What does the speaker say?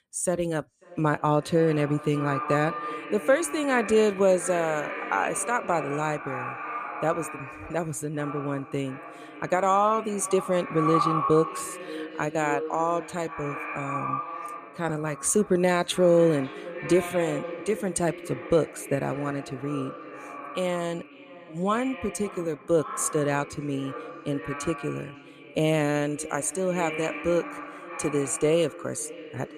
setting up my altar and everything like that the first thing i did was uh, i stopped by the library that was the that was the number one thing i got all these different religion books i got all type of um kind of like supernatural and different different types of books that i wanted to read and one particular book stood out to me in particular. And I still have that book to this day. Of course, I had to